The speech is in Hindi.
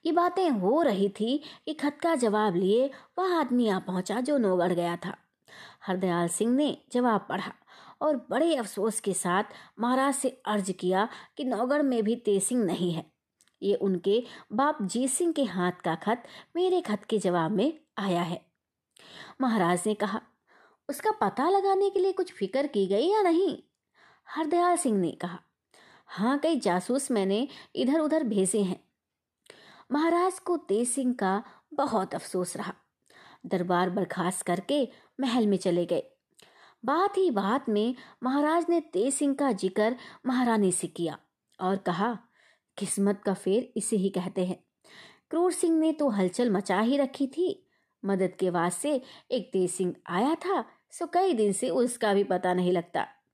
बातें हो रही थी कि खत का जवाब लिए वह आदमी आ पहुंचा जो नौगढ़ गया था हरदयाल सिंह ने जवाब पढ़ा और बड़े अफसोस के साथ महाराज से अर्ज किया कि नौगढ़ में भी तेज सिंह नहीं है ये उनके बाप जी सिंह के हाथ का खत मेरे खत के जवाब में आया है महाराज ने कहा उसका पता लगाने के लिए कुछ फिक्र की गई या नहीं हरदयाल सिंह ने कहा हाँ कई जासूस मैंने इधर उधर भेजे हैं महाराज को तेज सिंह का बहुत अफसोस रहा दरबार बर्खास्त करके महल में चले गए बात ही बात में महाराज ने तेज सिंह का जिक्र महारानी से किया और कहा किस्मत का फेर इसे ही कहते हैं क्रूर सिंह ने तो हलचल मचा ही रखी थी मदद के वास्ते एक तेज सिंह आया था सो कई दिन से उसका भी पता नहीं लगता